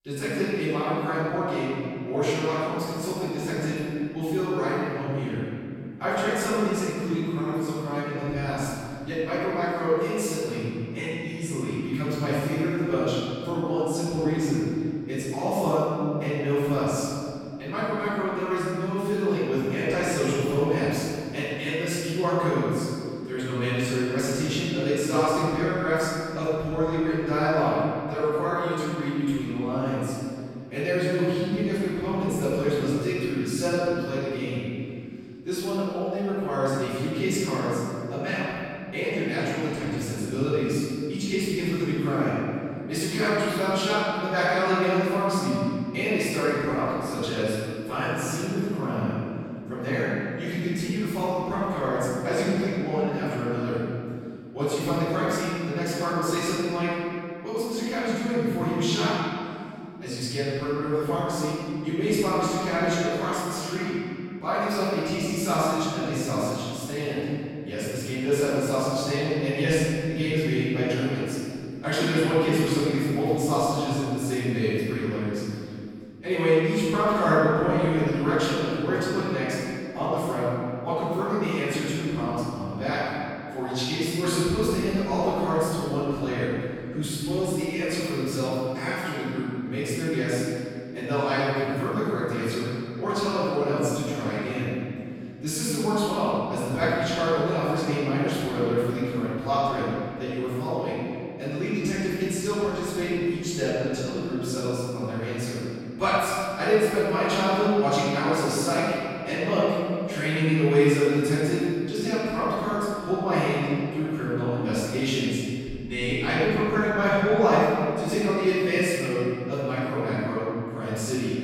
Detective a Modern Crime Board Game, or Sherlock Holmes consulting detective will feel right at home here. I've tried some of these including Chronicles of Crime in the past, yet MicroMacro instantly and easily becomes my favorite of the bunch for one simple reason. It's all fun and no fuss. In MicroMacro there is no fiddling with antisocial phone apps and endless QR codes. There is no mandatory recitation of exhausting paragraphs of poorly written dialogue that require you to read between the lines. And there is no heaping of components that players must dig through to set up and play the game. This one only requires a few case cards, a map, and your natural detective sensibilities. Each case begins with a new crime Mr. Cabbage was found shot in the back alley behind the pharmacy, and a starting prompt such as Find the scene of the crime. From there, you can continue to follow the prompt cards as you complete one after another. Once you find the crime scene, the next card will say something like What was Mr. Cabbage doing before he was shot? As you scan the perimeter of the pharmacy, you may spot Mr. Cabbage across the street, buying himself a tasty sausage at the sausage stand. Yes, this game does have a sausage stand, and yes, the game is made by Germans. Actually, there's one case where somebody gets multiple sausages in the same day. It's pretty hilarious. Anyway, each prompt card will point you in the direction of where to look next on the front while confirming the answer to the prompt on the back. For each case, you are supposed to hand all the cards to one player who spoils the answer for themselves after the group makes their guess and they'll either confirm the correct answer or tell everyone else to try again. This system works well as the back of each card only offers a minor spoiler for the current plot thread that you are following and the lead detective can still participate in each step until the group settles on their answer. But, I didn't spend my childhood watching hours of Psych and Monk training in the ways of a detective just to have prompt cards hold my hand through criminal investigations. Nay, I've been preparing my whole life to take on the advanced mode of Micro Macro Crime City.